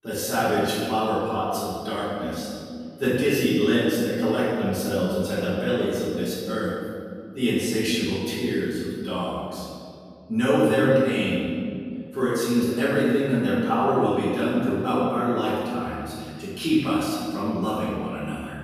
the savage flower pots of darkness the dizzied lints that collect themselves inside the bellies of this earth the insatiable tears of dogs know their pain for it seems everything in their power will be done throughout our lifetimes to keep us from loving one another